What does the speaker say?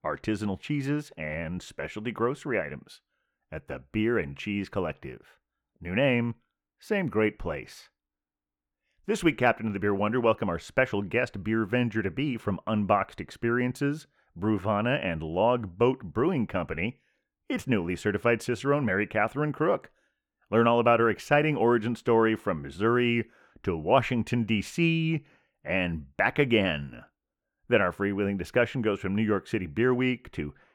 artisanal cheeses and specialty grocery items at the beer and cheese collective new name same great place. This week, Captain of the Beer Wonder welcome our special guest beer-venger-to-be from Unboxed Experiences, Bruvana, and Log Boat Brewing Company, its newly certified Cicerone, Mary Catherine Crook. Learn all about her exciting origin story from Missouri to Washington, D.C., and back again. Then our free freewheeling discussion goes from New York City Beer Week to